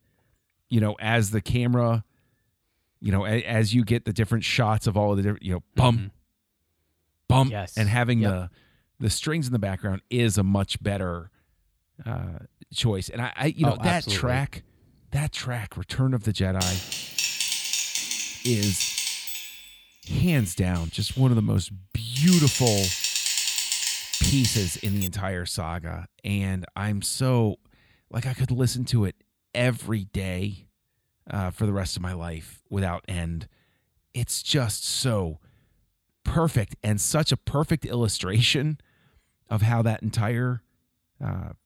you know, as the camera, you know, as you get the different shots of all of the different, you know, mm-hmm. bump, bump, yes. and having yep. the the strings in the background is a much better. Uh, choice. And I, I you know, oh, that track, that track, Return of the Jedi, is hands down just one of the most beautiful pieces in the entire saga. And I'm so, like, I could listen to it every day, uh, for the rest of my life without end. It's just so perfect and such a perfect illustration of how that entire, uh,